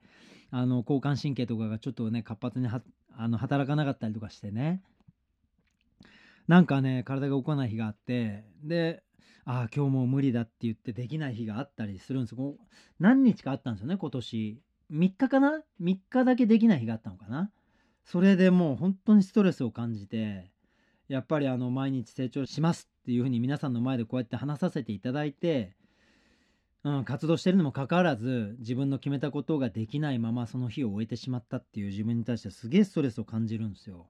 あの交感神経とかがちょっとね活発にあの働かなかったりとかしてね。なんかね体が動かない日があってでああ今日も無理だって言ってできない日があったりするんです何日かあったんですよね今年3日かな3日だけできない日があったのかなそれでもう本当にストレスを感じてやっぱりあの毎日成長しますっていうふうに皆さんの前でこうやって話させていただいて、うん、活動してるにもかかわらず自分の決めたことができないままその日を終えてしまったっていう自分に対してすげえストレスを感じるんですよ。